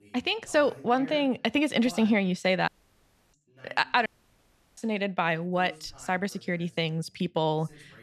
I think so. One thing I think it's interesting hearing you say that I don't fascinated by what cybersecurity things people